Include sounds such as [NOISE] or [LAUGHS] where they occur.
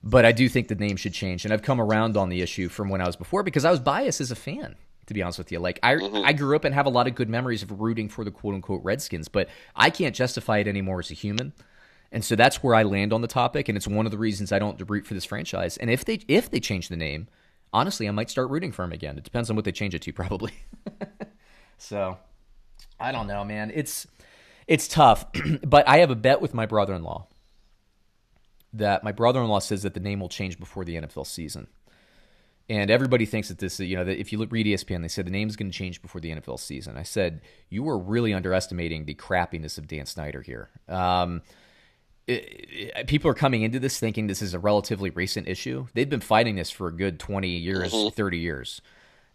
but i do think the name should change and i've come around on the issue from when i was before because i was biased as a fan to be honest with you, like I, I, grew up and have a lot of good memories of rooting for the quote unquote Redskins, but I can't justify it anymore as a human, and so that's where I land on the topic, and it's one of the reasons I don't root for this franchise. And if they if they change the name, honestly, I might start rooting for them again. It depends on what they change it to, probably. [LAUGHS] so, I don't know, man. It's it's tough, [CLEARS THROAT] but I have a bet with my brother in law. That my brother in law says that the name will change before the NFL season. And everybody thinks that this, you know, that if you look read ESPN, they said the name's going to change before the NFL season. I said you were really underestimating the crappiness of Dan Snyder here. Um, it, it, people are coming into this thinking this is a relatively recent issue. They've been fighting this for a good twenty years, mm-hmm. thirty years.